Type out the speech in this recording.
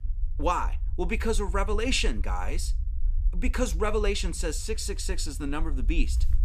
why well because of Revelation guys because Revelation says six six six is the number of the beast